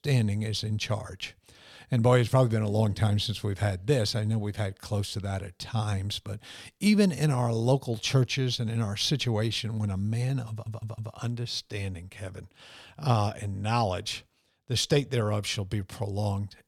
is in charge and boy, it's probably been a long time since we've had this. I know we've had close to that at times, but even in our local churches and in our situation, when a man of understanding, Kevin, uh, and knowledge, the state thereof shall be prolonged.